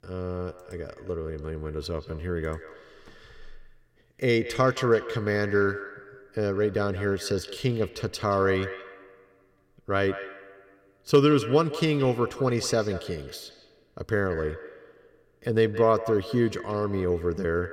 uh, i got literally a million windows open here we go a tartaric commander uh, right down here it says king of Tatari, right so there's one king over 27 kings apparently and they brought their huge army over there